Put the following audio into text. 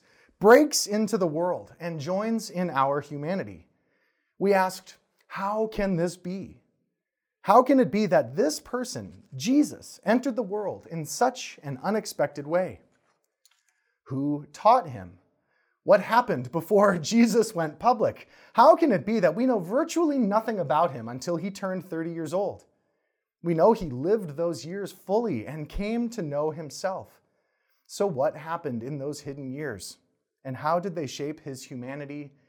breaks into the world and joins in our humanity. We asked, How can this be? How can it be that this person, Jesus, entered the world in such an unexpected way? Who taught him? What happened before Jesus went public? How can it be that we know virtually nothing about him until he turned 30 years old? We know he lived those years fully and came to know himself. So, what happened in those hidden years? And how did they shape his humanity